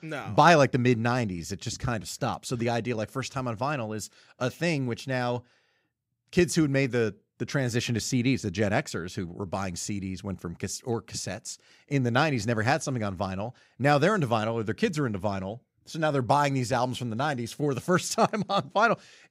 no. by like the mid 90s. It just kind of stopped. So, the idea like first time on vinyl is a thing which now kids who had made the the transition to CDs, the Jet Xers who were buying CDs went from cas- or cassettes in the 90s never had something on vinyl. Now they're into vinyl, or their kids are into vinyl, so now they're buying these albums from the 90s for the first time on vinyl.